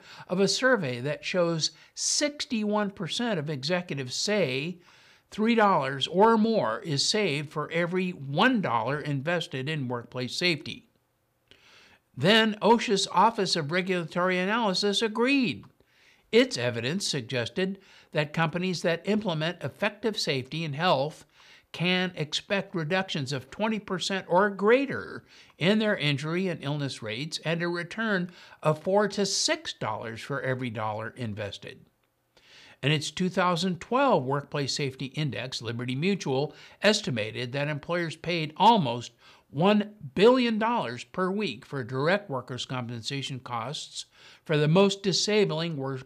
of a survey that shows 61% of executives say $3 or more is saved for every $1 invested in workplace safety. Then OSHA's Office of Regulatory Analysis agreed. Its evidence suggested that companies that implement effective safety and health. Can expect reductions of 20% or greater in their injury and illness rates and a return of $4 to $6 for every dollar invested. In its 2012 Workplace Safety Index, Liberty Mutual estimated that employers paid almost $1 billion per week for direct workers' compensation costs for the most disabling